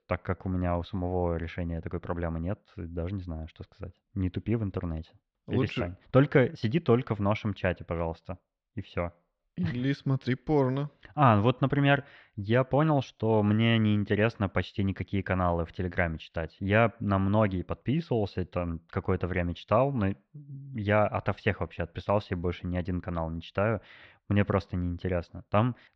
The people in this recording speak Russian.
так как у меня у самого решения такой проблемы нет, даже не знаю, что сказать. Не тупи в интернете. Лучше. Перескань. Только сиди только в нашем чате, пожалуйста, и все. Или смотри порно. А, вот, например, я понял, что мне не интересно почти никакие каналы в Телеграме читать. Я на многие подписывался, там какое-то время читал, но я ото всех вообще отписался и больше ни один канал не читаю. Мне просто неинтересно. Там,